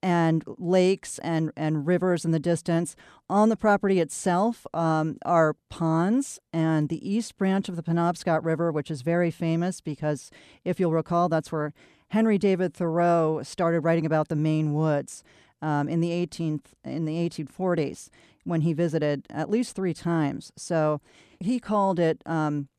And lakes and, and rivers in the distance. On the property itself um, are ponds and the East Branch of the Penobscot River, which is very famous because if you'll recall, that's where Henry David Thoreau started writing about the Maine Woods um, in the 18th, in the 1840s when he visited at least three times. So he called it um,